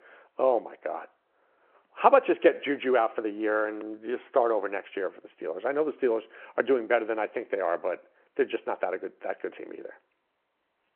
Oh my God. How about just get Juju out for the year and just start over next year for the Steelers? I know the Steelers are doing better than I think they are, but they're just not that a good, that good team either.